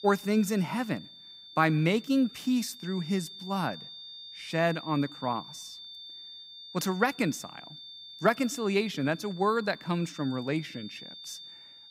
Or things in heaven by making peace through his blood shed on the cross. Well, to reconcile, reconciliation, that's a word that comes from relationships.